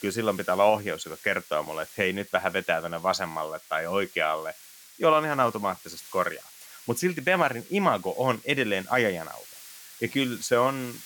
kyllä silloin pitää olla ohjaus, joka kertoo mulle, että hei, nyt vähän vetää tänne vasemmalle tai oikealle, jolla on ihan automaattisesti korjaa. Mutta silti Bemarin Imago on edelleen auto. Ja kyllä se on